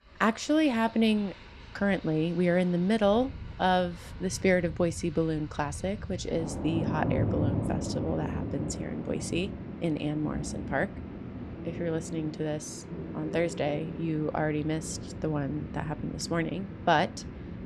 Actually, happening currently, we are in the middle of the Spirit of Boise Balloon Classic, which is the hot air balloon festival that happens here in Boise in Ann Morrison Park. If you're listening to this on Thursday, you already missed the one that happened this morning, but